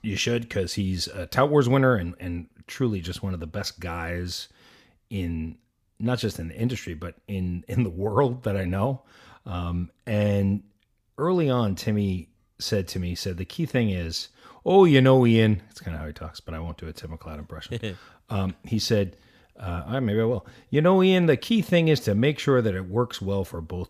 you should, because he's a Tout Wars winner and, and truly just one of the best guys, in not just in the industry but in, in the world that I know. Um, and early on, Timmy said to me, he said the key thing is, oh, you know Ian, it's kind of how he talks, but I won't do it, Tim McCloud impression. um, he said, uh, I right, maybe I will. You know Ian, the key thing is to make sure that it works well for